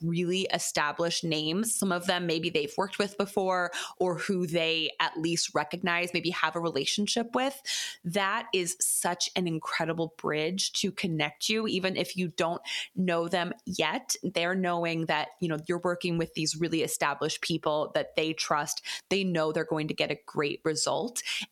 really established names, some of them maybe they've worked with before or who they at least recognize, maybe have a relationship with, that is such an incredible bridge to connect you even if you don't know them yet. They're knowing that, you know, you're working with these really established people that they trust. They know they're going to get a great result.